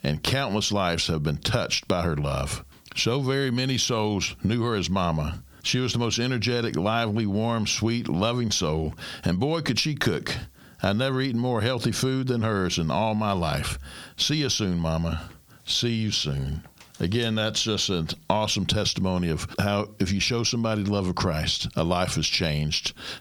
and countless lives have been touched by her love. So very many souls knew her as Mama. She was the most energetic, lively, warm, sweet, loving soul, and boy, could she cook! I've never eaten more healthy food than hers in all my life. See you soon, Mama. See you soon. Again, that's just an awesome testimony of how, if you show somebody the love of Christ, a life is changed,